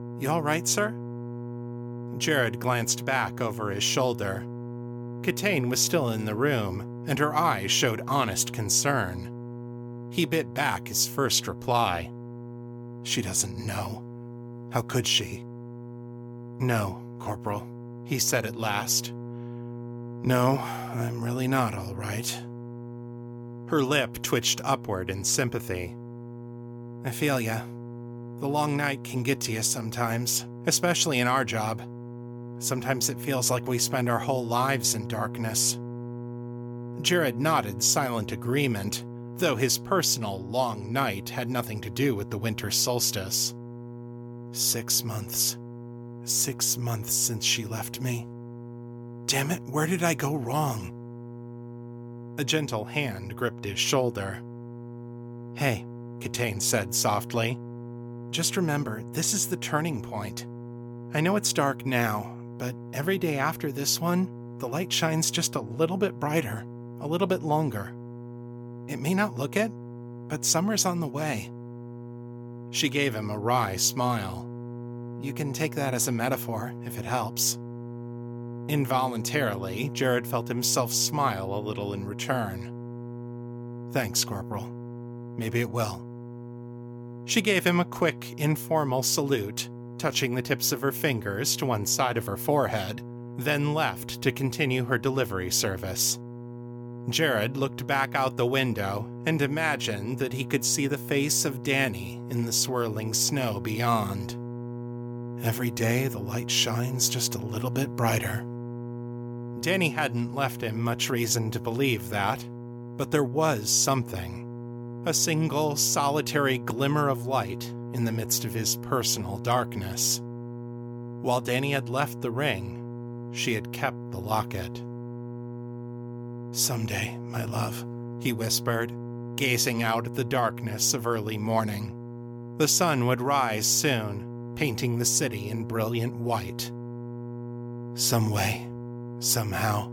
You all right, sir? Jared glanced back over his shoulder. Katain was still in the room, and her eyes showed honest concern. He bit back his first reply. She doesn't know. How could she? No, corporal, he said at last. No, I'm really not all right. Her lip twitched upward in sympathy. I feel ya. The long night can get to you sometimes, especially in our job. Sometimes it feels like we spend our whole lives in darkness. Jared nodded silent agreement though his personal long night had nothing to do with the winter solstice six months six months since she left me damn it where did i go wrong a gentle hand gripped his shoulder hey katane said softly just remember this is the turning point i know it's dark now but every day after this one the light shines just a little bit brighter a little bit longer. It may not look it, but summer's on the way. She gave him a wry smile. You can take that as a metaphor, if it helps. Involuntarily, Jared felt himself smile a little in return. Thanks, Corporal. Maybe it will. She gave him a quick, informal salute, touching the tips of her fingers to one side of her forehead, then left to continue her delivery service. Jared looked back out the window and imagined that he could see the face of Danny in the swirling snow beyond. Every day the light shines just a little bit brighter. Danny hadn't left him much reason to believe that, but there was something a single solitary glimmer of light in the midst of his personal darkness. While Danny had left the ring, she had kept the locket. Some day, my love, he whispered, gazing out at the darkness of early morning. The sun would rise soon, painting the city in brilliant white. Some way, somehow